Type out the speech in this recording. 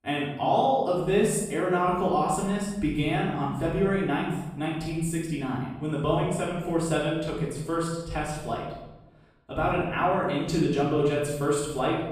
And all of this aeronautical awesomeness began on February 9th, 1969, when the Boeing 747 took its first test flight. About an hour into the jumbo jet's first flight,